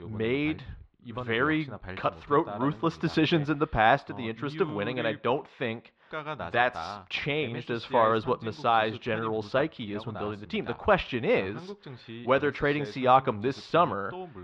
made very cutthroat, ruthless decisions in the past in the interest of winning. And I don't think that's changed as far as what Masai's general psyche is when building the team. The question is. Whether trading Siakam this summer